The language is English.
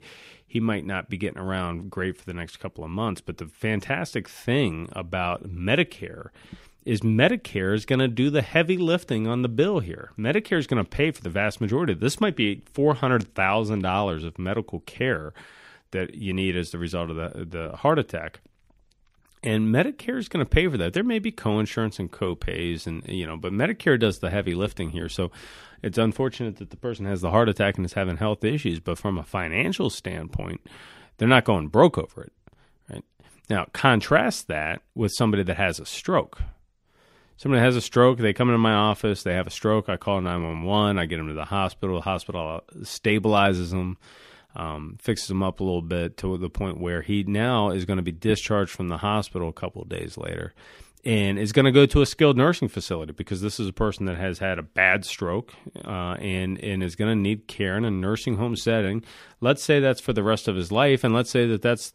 He might not be getting around great for the next couple of months, but the fantastic thing about Medicare is Medicare is going to do the heavy lifting on the bill here. Medicare is going to pay for the vast majority. This might be four hundred thousand dollars of medical care that you need as the result of the the heart attack. And Medicare is going to pay for that. There may be co-insurance and copays, and you know, but Medicare does the heavy lifting here. So it's unfortunate that the person has the heart attack and is having health issues. But from a financial standpoint, they're not going broke over it. Right now, contrast that with somebody that has a stroke. Somebody that has a stroke. They come into my office. They have a stroke. I call nine one one. I get them to the hospital. The hospital stabilizes them. Um, fixes him up a little bit to the point where he now is going to be discharged from the hospital a couple of days later and is going to go to a skilled nursing facility because this is a person that has had a bad stroke uh, and and is going to need care in a nursing home setting. Let's say that's for the rest of his life, and let's say that that's